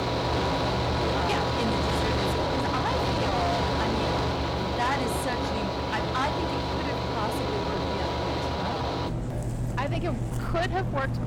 uh, yeah, in the deserted school, because I feel I mean, that is such thing. I, I think it could have possibly worked the other way as well. I think it could have worked